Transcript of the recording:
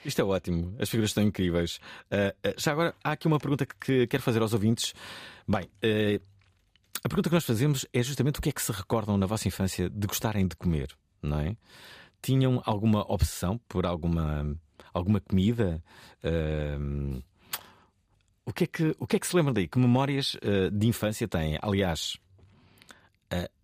Isto é ótimo, as figuras estão incríveis. Já agora há aqui uma pergunta que quero fazer aos ouvintes. Bem, a pergunta que nós fazemos é justamente o que é que se recordam na vossa infância de gostarem de comer, não é? Tinham alguma obsessão por alguma alguma comida? O O que é que se lembra daí? Que memórias de infância têm, aliás,